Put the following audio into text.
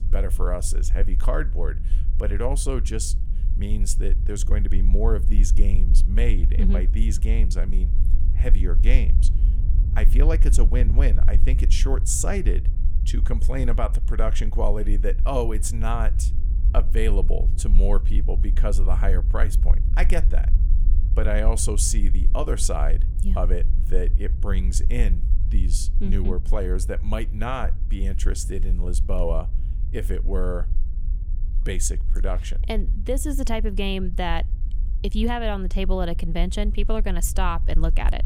better for us as heavy cardboard but it also just means that there's going to be more of these games made and mm-hmm. by these games i mean heavier games i feel like it's a win-win i think it's short-sighted to complain about the production quality, that oh, it's not available to more people because of the higher price point. I get that. But I also see the other side yeah. of it that it brings in these newer mm-hmm. players that might not be interested in Lisboa if it were basic production. And this is the type of game that if you have it on the table at a convention, people are going to stop and look at